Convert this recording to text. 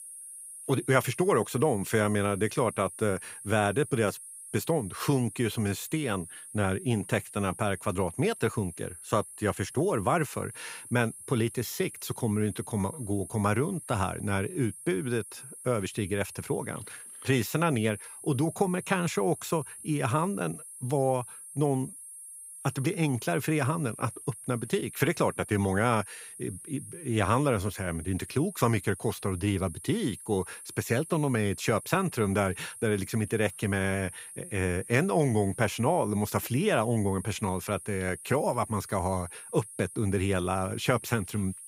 och Jag förstår också dem, för jag menar det är klart att eh, värdet på deras bestånd sjunker ju som en sten när intäkterna per kvadratmeter sjunker. Så att jag förstår varför. Men på lite sikt så kommer det inte komma, gå att komma runt det här när utbudet överstiger efterfrågan. Priserna ner, och då kommer kanske också e-handeln vara någon att det blir enklare för e-handeln att öppna butik. För det är klart att det är många e-handlare som säger att det är inte klokt vad mycket det kostar att driva butik. Och Speciellt om de är i ett köpcentrum där, där det liksom inte räcker med eh, en omgång personal. De måste ha flera omgångar personal för att det är krav att man ska ha öppet under hela köpcentrum